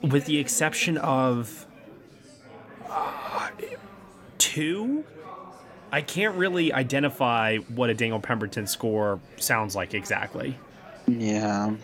with the exception of uh, two I can't really identify what a Daniel Pemberton score sounds like exactly yeah